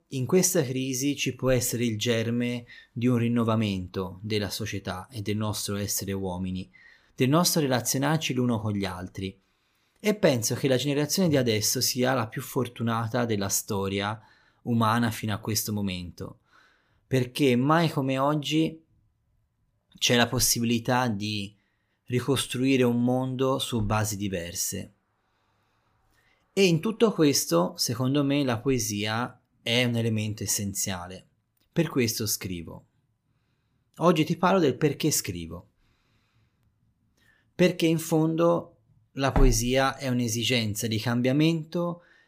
in questa crisi ci può essere il germe di un rinnovamento della società e del nostro essere uomini, del nostro relazionarci l'uno con gli altri. E penso che la generazione di adesso sia la più fortunata della storia umana fino a questo momento. Perché mai come oggi c'è la possibilità di ricostruire un mondo su basi diverse. E in tutto questo, secondo me, la poesia è un elemento essenziale. Per questo scrivo. Oggi ti parlo del perché scrivo. Perché in fondo. La poesia è un'esigenza di cambiamento